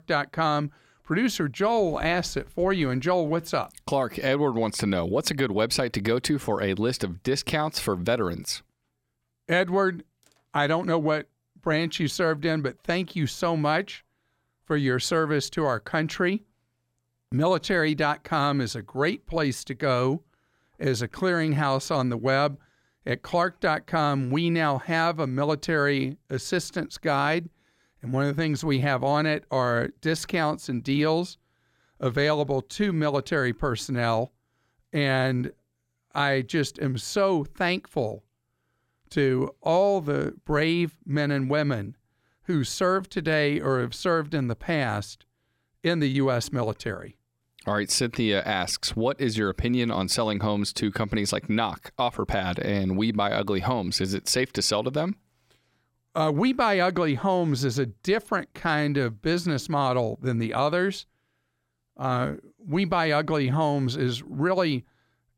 Producer Joel asks it for you. And Joel, what's up? Clark, Edward wants to know what's a good website to go to for a list of discounts for veterans? Edward, I don't know what branch you served in, but thank you so much for your service to our country. Military.com is a great place to go as a clearinghouse on the web. At Clark.com, we now have a military assistance guide. And one of the things we have on it are discounts and deals available to military personnel. And I just am so thankful to all the brave men and women who serve today or have served in the past in the U.S. military. All right, Cynthia asks, what is your opinion on selling homes to companies like Knock, OfferPad, and We Buy Ugly Homes? Is it safe to sell to them? Uh, we Buy Ugly Homes is a different kind of business model than the others. Uh, we Buy Ugly Homes is really